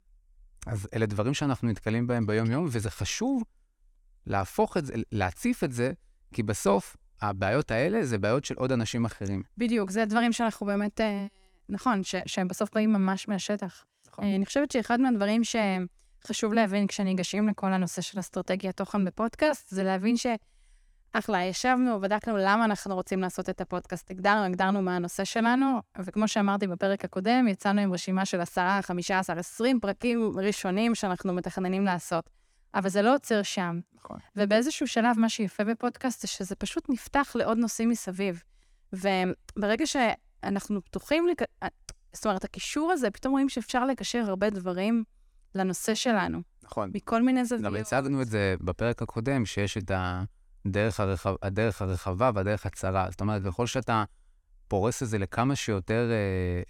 אז אלה דברים שאנחנו נתקלים בהם ביום-יום, וזה חשוב. להפוך את זה, להציף את זה, כי בסוף הבעיות האלה זה בעיות של עוד אנשים אחרים. בדיוק, זה דברים שאנחנו באמת, נכון, שהם בסוף באים ממש מהשטח. נכון. אני חושבת שאחד מהדברים שחשוב להבין כשניגשים לכל הנושא של אסטרטגיית תוכן בפודקאסט, זה להבין שאחלה, ישבנו, בדקנו למה אנחנו רוצים לעשות את הפודקאסט. הגדרנו, הגדרנו מה הנושא שלנו, וכמו שאמרתי בפרק הקודם, יצאנו עם רשימה של 10, 15, 20 פרקים ראשונים שאנחנו מתכננים לעשות. אבל זה לא עוצר שם. נכון. ובאיזשהו שלב, מה שיפה בפודקאסט, זה שזה פשוט נפתח לעוד נושאים מסביב. וברגע שאנחנו פתוחים, לק... זאת אומרת, הקישור הזה, פתאום רואים שאפשר לקשר הרבה דברים לנושא שלנו. נכון. מכל מיני זוויות. לא, נכון, והצענו את זה בפרק הקודם, שיש את הדרך, הרח... הדרך הרחבה והדרך הצרה. זאת אומרת, לכל שאתה פורס את זה לכמה שיותר